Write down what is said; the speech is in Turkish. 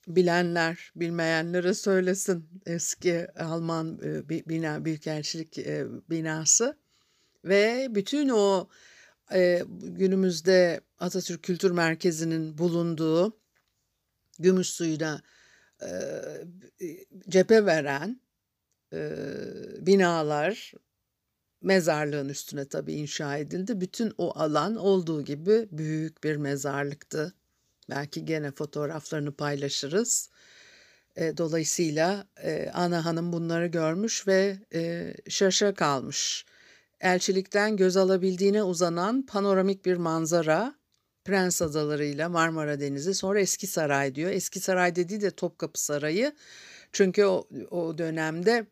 Bilenler bilmeyenlere söylesin. Eski Alman e, bina, büyükelçilik e, binası ve bütün o e, günümüzde Atatürk Kültür Merkezi'nin bulunduğu gümüş suyuda, e, cephe veren e, binalar mezarlığın üstüne tabii inşa edildi. Bütün o alan olduğu gibi büyük bir mezarlıktı. Belki gene fotoğraflarını paylaşırız. E, dolayısıyla e, ana hanım bunları görmüş ve e, şaşa kalmış. Elçilikten göz alabildiğine uzanan panoramik bir manzara. Prens adaları ile Marmara Denizi sonra Eski Saray diyor. Eski Saray dedi de Topkapı Sarayı. Çünkü o o dönemde